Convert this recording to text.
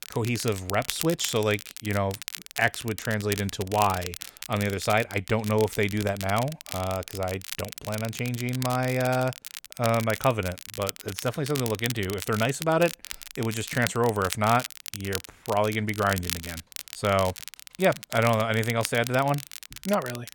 cohesive rep switch, so, like, you know, X would translate into Y on the other side. I don't know if they do that now, uh, because I don't plan on changing my, uh... Uh, my covenant but it's definitely something to look into if they're nice about it it would just transfer over if not you're probably going to be grinding again so yeah i don't know anything else to add to that one not really